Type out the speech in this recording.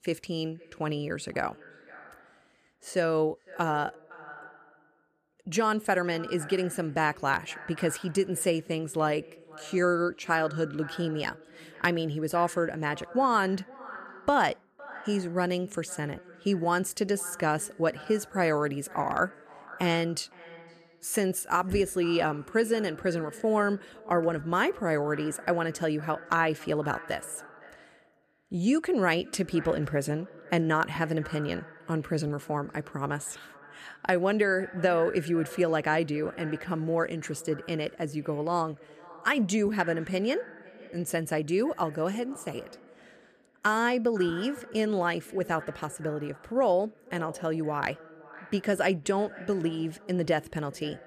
15, 20 years ago. So, uh, John Fetterman is getting some backlash because he didn't say things like cure childhood leukemia. I mean, he was offered a magic wand, but he's running for Senate. He wants to discuss what his priorities are. And since obviously um, prison and prison reform are one of my priorities, I want to tell you how I feel about this. You can write to people in prison and not have an opinion on prison reform, I promise. I wonder, though, if you would feel like I do and become more interested in it as you go along. I do have an opinion, and since I do, I'll go ahead and say it. I believe in life without the possibility of parole, and I'll tell you why. Because I don't believe in the death penalty.